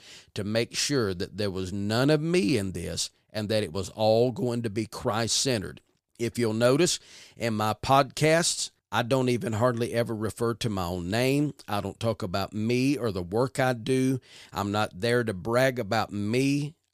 to make sure that there was none of me in this and that it was all going to be Christ centered. If you'll notice in my podcasts, I don't even hardly ever refer to my own name. I don't talk about me or the work I do. I'm not there to brag about me.